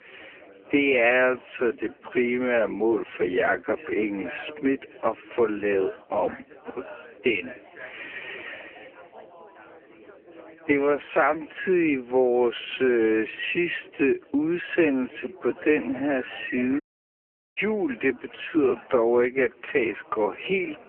det er altså det primære mål for Jakob Engel at få lavet om på den. Det var samtidig vores sidste udsendelse på den her side jul. Det betyder dog ikke, at Kreds går helt